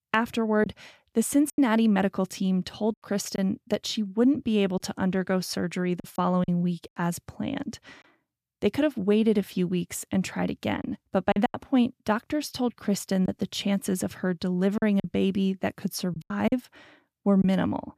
Afterward, the Cincinnati medical team told Kristen that she wouldn't be able to undergo surgery the following week as planned. They could have waited a few weeks and tried again. But by that point, doctors told Kristen that the chances of her delivering a baby that could survive were minimal.